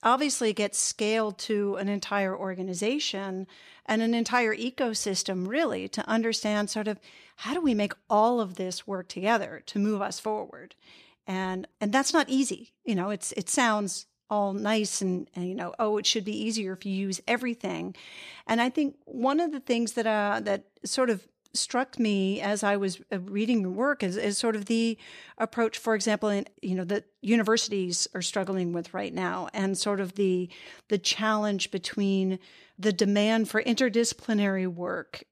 obviously it gets scaled to an entire organization and an entire ecosystem really to understand sort of how do we make all of this work together to move us forward and and that's not easy you know it's it sounds all nice and, and you know oh it should be easier if you use everything and I think one of the things that uh that sort of Struck me as I was reading your work as sort of the approach, for example, in, you know, that universities are struggling with right now, and sort of the the challenge between the demand for interdisciplinary work